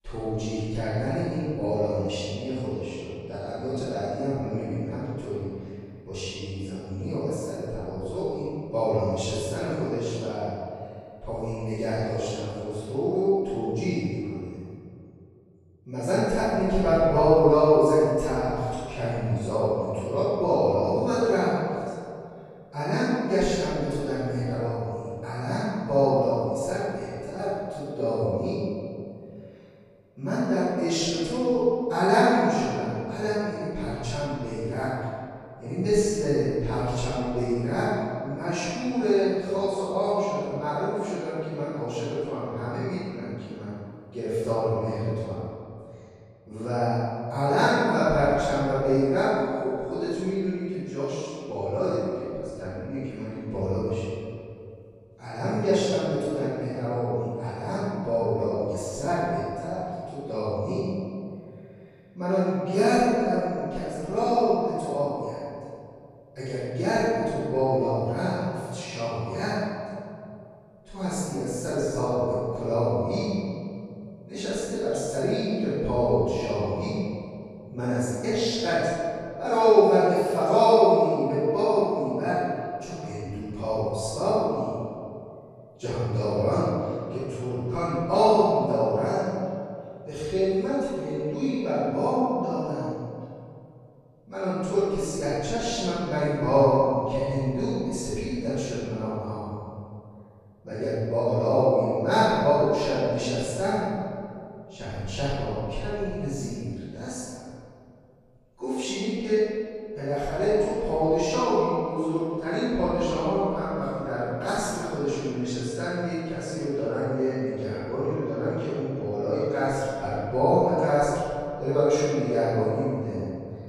توجیه کردن این بالا نشینی خودش رو در ابیات بعدی هم حالا میبینیم همینطوری با شیرین زبونی و از سر تواضع این بالا نشستن خودش و پایین نگه داشتن خسرو رو توجیه میکنه مزن تعنه که بر بالا زدی تخت کنیزان تو را بالا بود رخت علم گشتم به تو در مهربانی علم بالای سر بهتر تو دانی من در عشق تو علم شدم علم یعنی پرچم بیرق یعنی مثل پرچم و بیرق مشهور خاص و عام شدم معروف شدم که من عاشق تو هم همه میدونن که من گرفتار مهر تو هم و علم و پرچم و بیرق خب خودت میدونی که جاش بالا دیگه پس طبیعیه که من این بالا بشینم علم گشتم به تو در مهربانی علم بالای یه سر بهتر تو دانی منان گردم که از راه تو آید اگر گرد تو بالا رفت شاید تو هستی از سر صاحب کلاهی نشسته بر سریر پادشاهی من از عشقت برآورد فقانی به بامی بر چو هندو پاسبانی جهانداران که ترکان عام دارند به خدمت هندویی بر بام دارند من آنطور ترک سیه چشمم بر این بام که هندوی سپیدت شد مرا نام وگر بالای مه باشد نشستم شهنشه را کمین زیر دستم گفت شیرین که بالاخره تو پادشاهی بزرگترین پادشاهان هم وقتی در قصر خودشون نشستن یک کسی رو دارن یه نگهبانی رو دارن که اون بالای قصر بر بام قصر داره براشون نگهبانی میده